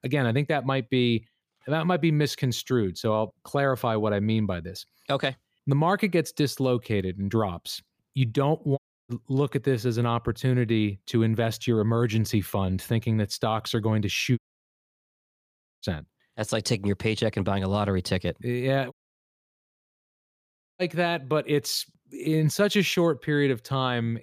again i think that might be that might be misconstrued so i'll clarify what i mean by this okay the market gets dislocated and drops you don't want look at this as an opportunity to invest your emergency fund, thinking that stocks are going to shoot That's like taking your paycheck and buying a lottery ticket. Yeah. like that, but it's in such a short period of time,